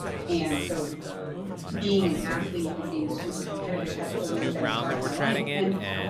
that has been based on a nick tune that it's new ground that we're treading in